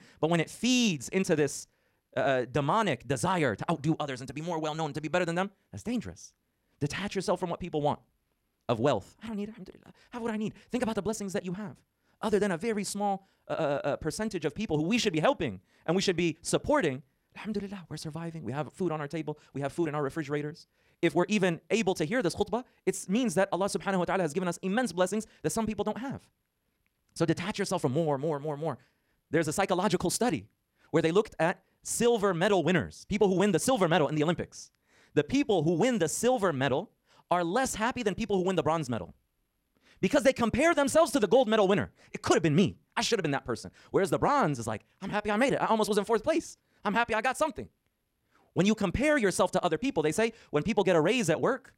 But when it feeds into this uh, demonic desire to outdo others and to be more well known, to be better than them, that's dangerous. Detach yourself from what people want. Of wealth, I don't need it, Alhamdulillah, have what I need Think about the blessings that you have Other than a very small uh, uh, percentage of people who we should be helping And we should be supporting Alhamdulillah, we're surviving, we have food on our table We have food in our refrigerators If we're even able to hear this khutbah It means that Allah subhanahu wa ta'ala has given us immense blessings That some people don't have so, detach yourself from more, more, more, more. There's a psychological study where they looked at silver medal winners, people who win the silver medal in the Olympics. The people who win the silver medal are less happy than people who win the bronze medal because they compare themselves to the gold medal winner. It could have been me, I should have been that person. Whereas the bronze is like, I'm happy I made it, I almost was in fourth place i'm happy i got something when you compare yourself to other people they say when people get a raise at work